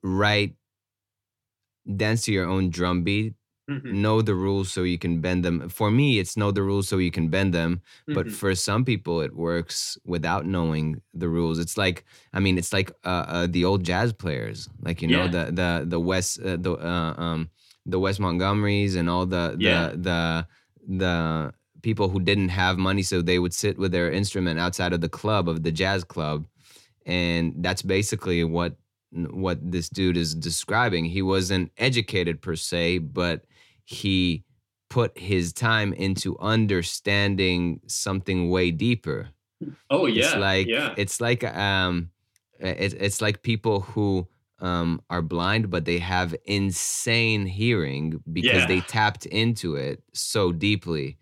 write, dance to your own drum beat mm-hmm. know the rules so you can bend them for me it's know the rules so you can bend them mm-hmm. but for some people it works without knowing the rules it's like I mean it's like uh, uh, the old jazz players like you yeah. know the the the West uh, the uh, um, the West Montgomery's and all the the yeah. the, the, the People who didn't have money, so they would sit with their instrument outside of the club of the jazz club, and that's basically what what this dude is describing. He wasn't educated per se, but he put his time into understanding something way deeper. Oh yeah, like It's like, yeah. it's, like um, it, it's like people who. Um, are blind, but they have insane hearing because yeah. they tapped into it so deeply.